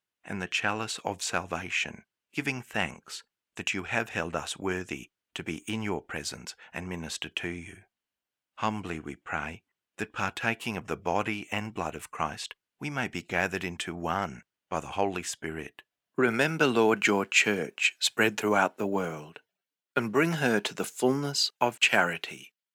and the chalice of salvation, giving thanks that you have held us worthy to be in your presence and minister to you. Humbly we pray that partaking of the body and blood of Christ, we may be gathered into one. By the Holy Spirit. Remember, Lord, your church spread throughout the world, and bring her to the fullness of charity,